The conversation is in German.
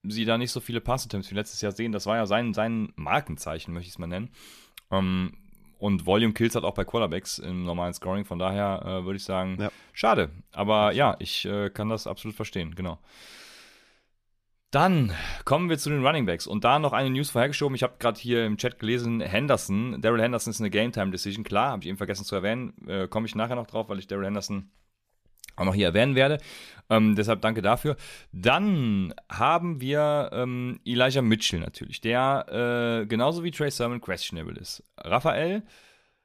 sie da nicht so viele Pass-Temps wie letztes Jahr sehen. Das war ja sein, sein Markenzeichen, möchte ich es mal nennen. Ähm, und Volume-Kills hat auch bei Quarterbacks im normalen Scoring. Von daher äh, würde ich sagen, ja. schade. Aber ja, ich äh, kann das absolut verstehen, genau. Dann kommen wir zu den Running Backs und da noch eine News vorhergeschoben. Ich habe gerade hier im Chat gelesen, Henderson, Daryl Henderson ist eine Game-Time-Decision. Klar, habe ich eben vergessen zu erwähnen, äh, komme ich nachher noch drauf, weil ich Daryl Henderson auch noch hier erwähnen werde. Ähm, deshalb danke dafür. Dann haben wir ähm, Elijah Mitchell natürlich, der äh, genauso wie Trey Sermon questionable ist. Raphael,